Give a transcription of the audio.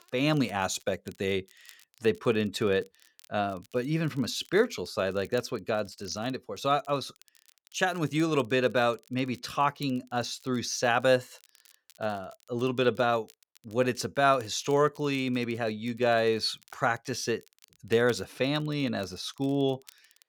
family aspect that they, they put into it. Uh, but even from a spiritual side, like that's what God's designed it for. So I, I was, Chatting with you a little bit about maybe talking us through Sabbath, uh, a little bit about what it's about historically, maybe how you guys practice it there as a family and as a school, uh,